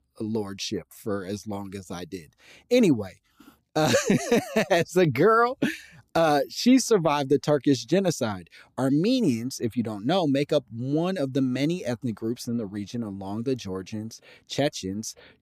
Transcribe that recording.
lordship for as long as I did. Anyway, uh, as a girl. Uh, she survived the Turkish genocide. Armenians, if you don't know, make up one of the many ethnic groups in the region along the Georgians, Chechens,